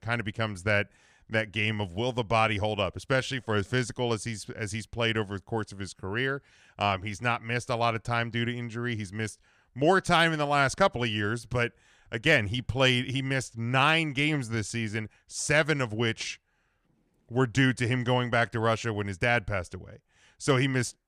kind of becomes that that game of will the body hold up, especially for his physical as he's as he's played over the course of his career. Um, he's not missed a lot of time due to injury. He's missed more time in the last couple of years, but again, he played he missed nine games this season, seven of which were due to him going back to Russia when his dad passed away. So he missed